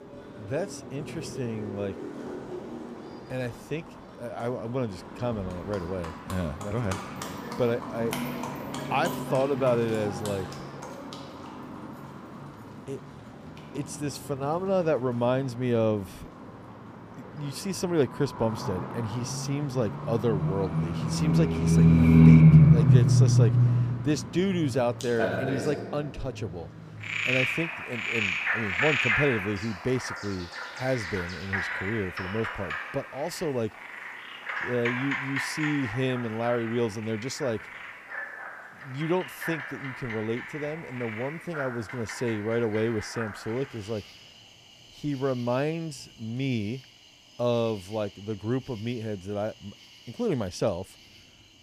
that's interesting like and i think I, I want to just comment on it right away. Yeah, That's go ahead. It. But I, I, I've thought about it as like it, it's this phenomena that reminds me of. You see somebody like Chris Bumstead, and he seems like otherworldly. He seems like he's like fake. Like it's just like this dude who's out there, and he's like untouchable. And I think, and, and I mean, one competitively, he basically has been in his career for the most part. But also like. Uh, you, you see him and Larry Wheels, and they're just like, you don't think that you can relate to them. And the one thing I was going to say right away with Sam Sulek is like, he reminds me of like the group of meatheads that I, including myself,